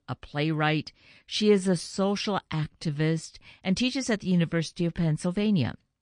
a playwright, she is a social activist, and teaches at the University of Pennsylvania.